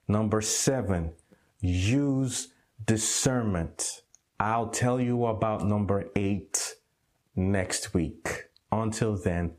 Number seven, use discernment. I'll tell you about number eight next week. Until then,